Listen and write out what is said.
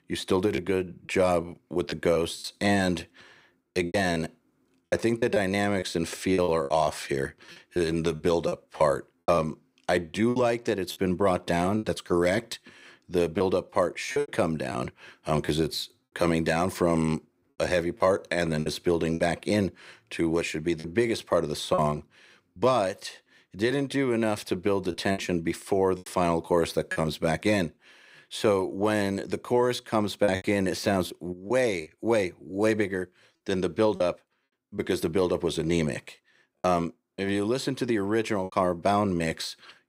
You still did a good job with the ghosts, and again, I think the dynamics and feel are off here in the build up part. Um, I do like that it's been brought down. That's correct. The build up part should come down because um, it's coming down from a heavy part, and then it's building back in to what should be the biggest part of the song, but. Didn't do enough to build the tension before the final chorus that comes back in. So when the chorus comes back in, it sounds way, way, way bigger than the buildup because the buildup was anemic. Um, if you listen to the original Carbound mix,